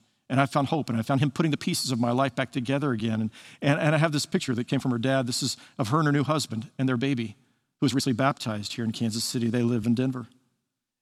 and i found hope. and i found him putting the pieces of my life back together again. and, and, and i have this picture that came from her dad. this is of her and her new husband and their baby, who was recently baptized here in kansas city. they live in denver.